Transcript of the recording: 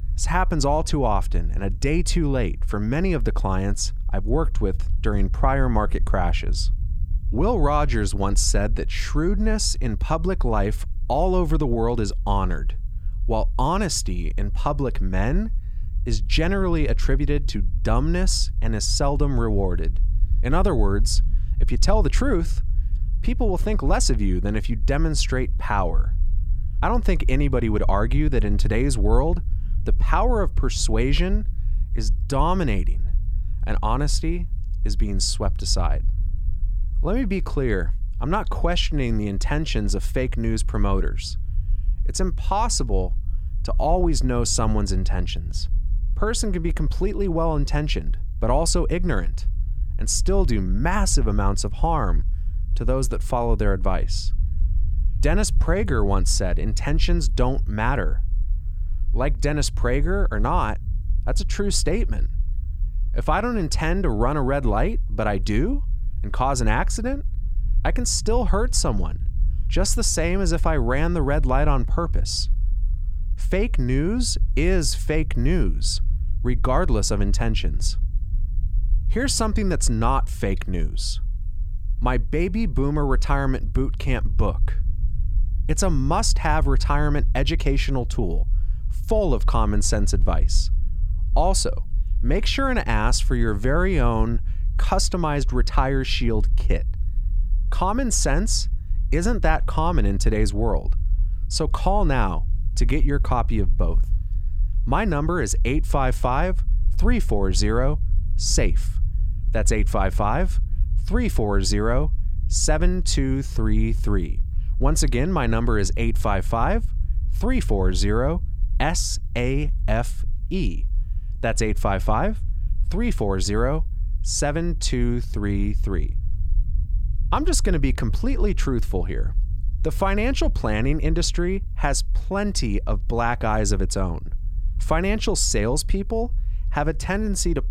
this happens all too often and a day too late for many of the clients I've worked with during prior market crashes. Will Rogers once said that shrewdness in public life all over the world is honored, while honesty in public men is generally attributed to dumbness and is seldom rewarded. In other words, if you tell the truth, people will think less of you than if you demonstrate power. I don't think anybody would argue that in today's world, the power of persuasion is dominating and honesty is being swept aside. Let me be clear, I'm not questioning the intentions of fake news promoters. It's impossible to always know someone's intentions. Person can be completely well-intentioned, but also ignorant, and still do massive amounts of harm to those that follow their advice. Dennis Prager once said, intentions don't matter. Like Dennis Prager or not, that's a true statement. If I don't intend to run a red light, but I do. And cause an accident, I can still hurt someone, just the same as if I ran the red light on purpose. Fake news is fake news, regardless of intentions. Here's something that's not fake news my Baby Boomer Retirement Boot Camp book. It's a must have retirement educational tool full of common sense advice. Also, make sure and ask for your very own. Customized Retire Shield Kit. Common sense isn't that common in today's world, so call now to get your copy of both. My number is 855 340 SAFE. That's 855 340 7233. Once again, my number is 855 340 SAFE. That's 855 340 7233. Three. I'm just going to be completely truthful here. The financial planning industry has plenty of black eyes of its own. Financial salespeople have a tendency to